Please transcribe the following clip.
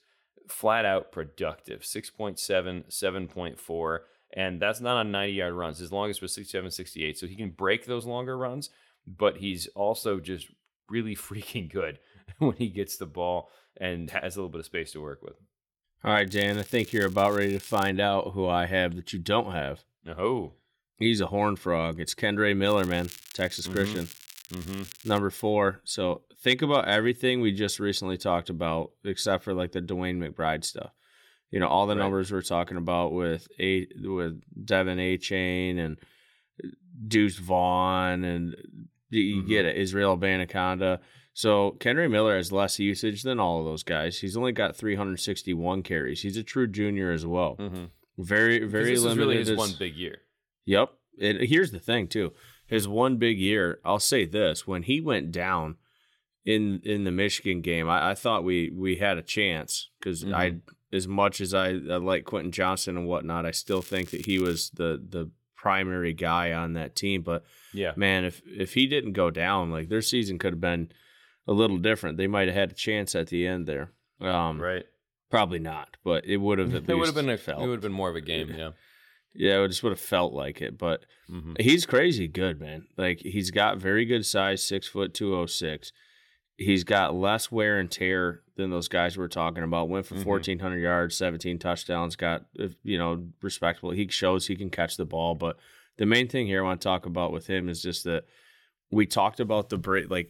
flat out productive 6.7, 7.4, and that's not on 90 yard runs. His as longest as was 67, 68. So he can break those longer runs, but he's also just really freaking good when he gets the ball and has a little bit of space to work with. All right, Dan, I think you're about ready to find out who I have that you don't have. Oh. He's a horn frog. It's Kendra Miller, man. Texas mm-hmm. Christian. Mm-hmm. Number four. So think about everything we just recently talked about, except for like the Dwayne McBride stuff. You know, all the right. numbers we're talking about with a- with Devin A. Chain and Deuce Vaughn, and you mm-hmm. get it, Israel Banaconda. So Kendra Miller has less usage than all of those guys. He's only got 361 carries. He's a true junior as well. Mm-hmm. Very, very this limited. This is really his as- one big year. Yep. And here's the thing too. His one big year, I'll say this, when he went down in in the Michigan game, I, I thought we we had a chance. Cause mm-hmm. I as much as I, I like Quentin Johnson and whatnot, I still think that he was the, the primary guy on that team. But yeah, man, if, if he didn't go down, like their season could have been a little different. They might have had a chance at the end there. Um right. probably not, but it would have been it least would have been a fail. It would have been more of a game, yeah. Yeah, it just would have felt like it. But Mm -hmm. he's crazy good, man. Like, he's got very good size, six foot 206. He's got less wear and tear than those guys we're talking about. Went for Mm -hmm. 1,400 yards, 17 touchdowns, got, you know, respectable. He shows he can catch the ball. But the main thing here I want to talk about with him is just that we talked about the break.